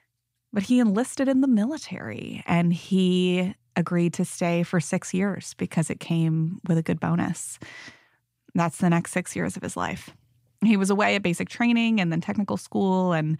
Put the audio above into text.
but he enlisted in the military and he agreed to stay for 6 years because it came with a good bonus that's the next 6 years of his life he was away at basic training and then technical school. And